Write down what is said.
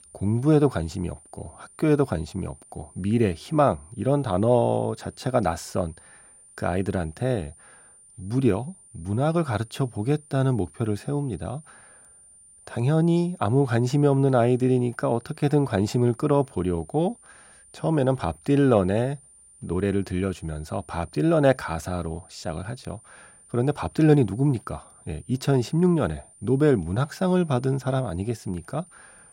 공부에도 관심이 없고, 학교에도 관심이 없고, 미래, 희망, 이런 단어 자체가 낯선 그 아이들한테 무려 문학을 가르쳐 보겠다는 목표를 세웁니다. 당연히 아무 관심이 없는 아이들이니까 어떻게든 관심을 끌어 보려고 처음에는 밥 딜런에 노래를 들려주면서 밥 딜런의 가사로 시작을 하죠. 그런데 밥 딜런이 누굽니까? 예, 2016년에 노벨 문학상을 받은 사람 아니겠습니까?